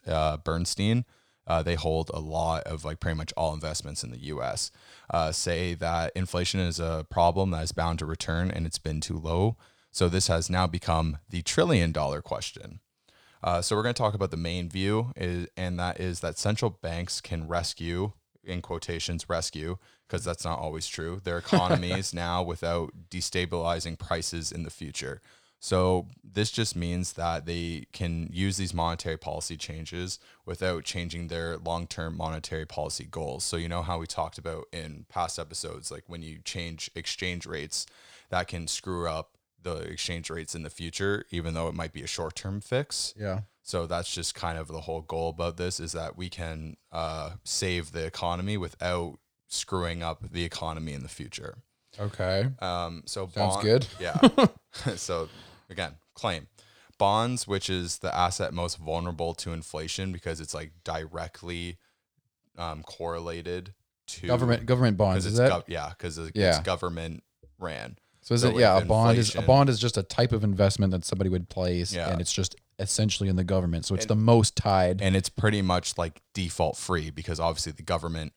uh, bernstein uh, they hold a lot of like pretty much all investments in the us uh, say that inflation is a problem that is bound to return and it's been too low so this has now become the trillion dollar question uh, so, we're going to talk about the main view, is, and that is that central banks can rescue, in quotations, rescue, because that's not always true, their economies now without destabilizing prices in the future. So, this just means that they can use these monetary policy changes without changing their long term monetary policy goals. So, you know how we talked about in past episodes, like when you change exchange rates, that can screw up. The exchange rates in the future, even though it might be a short-term fix. Yeah. So that's just kind of the whole goal about this is that we can uh, save the economy without screwing up the economy in the future. Okay. Um. So sounds bond, good. yeah. so, again, claim bonds, which is the asset most vulnerable to inflation, because it's like directly um, correlated to government government bonds. Cause is it? Gov- yeah, because it's yeah. government ran. So is the, it, yeah, like a inflation. bond is a bond is just a type of investment that somebody would place yeah. and it's just essentially in the government. So it's and, the most tied and it's pretty much like default free because obviously the government